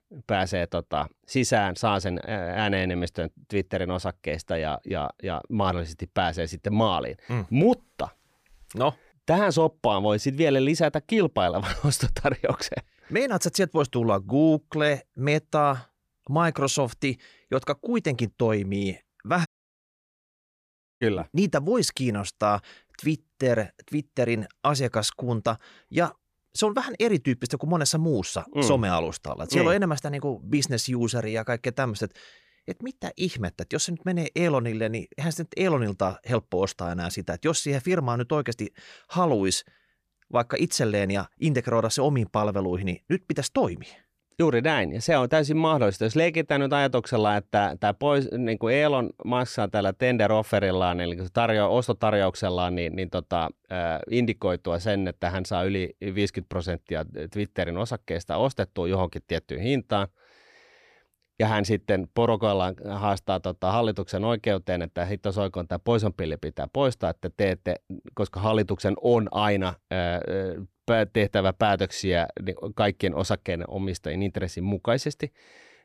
pääsee tota sisään, saa sen ääneenemmistön Twitterin osakkeista ja, ja, ja, mahdollisesti pääsee sitten maaliin. Mm. Mutta no. tähän soppaan voi vielä lisätä kilpailevan ostotarjouksen. Meinaat, että sieltä voisi tulla Google, Meta, Microsofti, jotka kuitenkin toimii vähän Kyllä. Niitä voisi kiinnostaa Twitter, Twitterin asiakaskunta ja se on vähän erityyppistä kuin monessa muussa mm. somealustalla. Mm. Siellä on enemmän sitä niinku business useria ja kaikkea tämmöistä, että mitä ihmettä, että jos se nyt menee Elonille, niin eihän se nyt Elonilta helppo ostaa enää sitä, että jos siihen firmaan nyt oikeasti haluaisi vaikka itselleen ja integroida se omiin palveluihin, niin nyt pitäisi toimia. Juuri näin, ja se on täysin mahdollista. Jos leikitään nyt ajatuksella, että tämä pois, niin kuin Elon maksaa tällä tender-offerillaan, eli se tarjoaa, tarjouksellaan, niin, niin tota, ää, indikoitua sen, että hän saa yli 50 prosenttia Twitterin osakkeista ostettua johonkin tiettyyn hintaan, ja hän sitten porukoillaan haastaa tota hallituksen oikeuteen, että hitto soikoon, tämä poison pitää poistaa, että te ette, koska hallituksen on aina... Ää, tehtävä päätöksiä niin kaikkien osakkeen omistajien intressin mukaisesti,